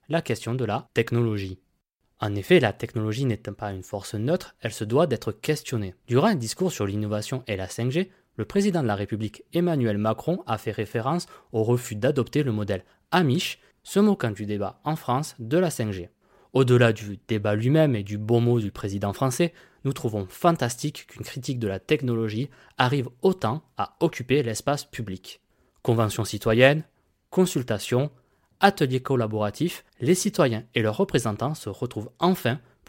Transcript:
la question de la technologie. En effet, la technologie n'est pas une force neutre, elle se doit d'être questionnée. Durant un discours sur l'innovation et la 5G, le président de la République Emmanuel Macron a fait référence au refus d'adopter le modèle Amish, se moquant du débat en France de la 5G. Au-delà du débat lui-même et du beau mot du président français, nous trouvons fantastique qu'une critique de la technologie arrive autant à occuper l'espace public. Conventions citoyennes, consultations, ateliers collaboratifs, les citoyens et leurs représentants se retrouvent enfin